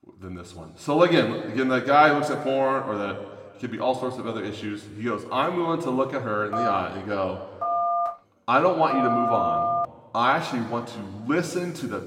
than this one. So again, again, that guy who looks at porn, or that could be all sorts of other issues. He goes, "I'm willing to look at her in the eye and go, I don't want you to move on. I actually want to listen to the